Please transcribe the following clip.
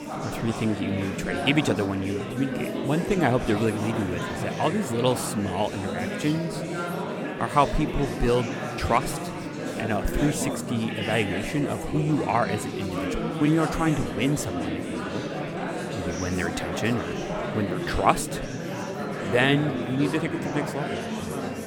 are three things that you need to try to give each other when you communicate. One thing I hope to really leave you with is that all these little small interactions are how people build trust. And a 360 evaluation of who you are as an individual. When you are trying to win someone, if you will, maybe win their attention or win their trust, then you need to take it to the next level.